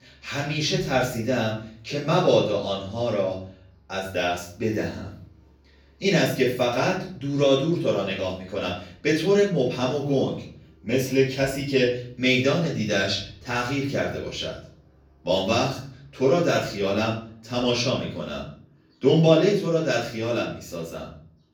همیشه ترسیدم که مبادا آنها را از دست بدهم این است که فقط دورا دور تو را نگاه می کنم به طور مبهم و گنگ مثل کسی که میدان دیدش تغییر کرده باشد با آن وقت تو را در خیالم تماشا می کنم دنباله تو را در خیالم می سازم